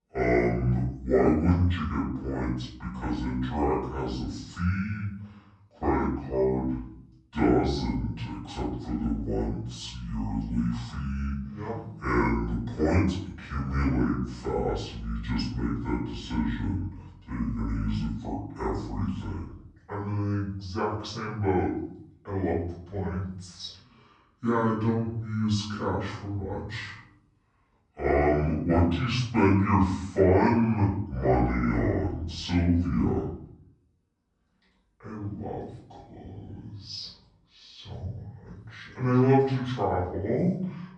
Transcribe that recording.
um, why wouldn't you get points? Because Interact has a fee, credit card doesn't, except for the once yearly fee. Yep. And the points accumulate fast if you just make that decision, then you're going to use it for everything. I'm in the exact same boat. I love the points. Yeah, I don't use cash for much. Um, what do you spend your fun money on, Sylvia? I love clothes. So much. And I love to travel,